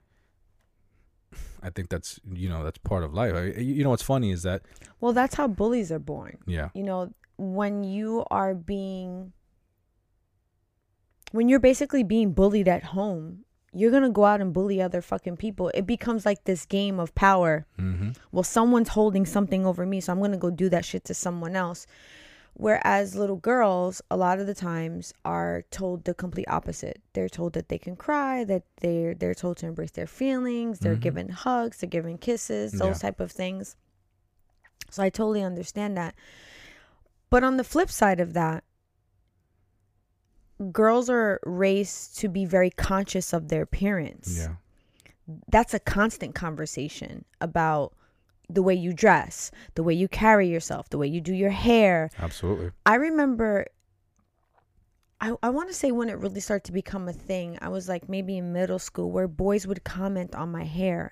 I think that's you know that's part of life you know what's funny is that well that's how bullies are born yeah you know when you are being when you're basically being bullied at home you're gonna go out and bully other fucking people it becomes like this game of power mm-hmm. well someone's holding something over me so I'm gonna go do that shit to someone else Whereas little girls a lot of the times are told the complete opposite. They're told that they can cry, that they're they're told to embrace their feelings, mm-hmm. they're given hugs, they're given kisses, those yeah. type of things. So I totally understand that. But on the flip side of that, girls are raised to be very conscious of their appearance. Yeah. That's a constant conversation about the way you dress, the way you carry yourself, the way you do your hair. Absolutely. I remember, I, I want to say when it really started to become a thing, I was like maybe in middle school where boys would comment on my hair